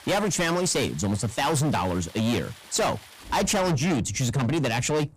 The average family saves almost $1,000 a year. So... I challenge you to choose a company that actually